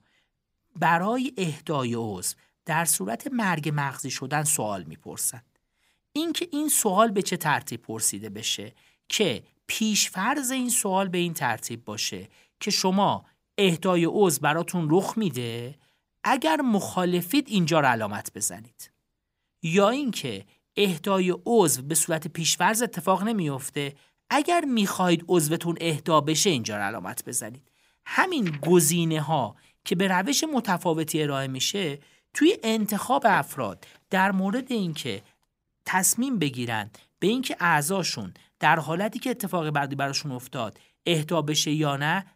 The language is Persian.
برای اهدای عضو در صورت مرگ مغزی شدن سوال میپرسند اینکه این سوال به چه ترتیب پرسیده بشه که پیش فرض این سوال به این ترتیب باشه که شما اهدای عضو براتون رخ میده اگر مخالفید اینجا رو علامت بزنید یا اینکه اهدای عضو به صورت پیش فرض اتفاق نمیفته اگر میخواهید عضوتون اهدا بشه اینجا رو علامت بزنید همین گزینه ها که به روش متفاوتی ارائه میشه توی انتخاب افراد در مورد اینکه تصمیم بگیرند به اینکه اعضاشون در حالتی که اتفاق بدی براشون افتاد اهدا بشه یا نه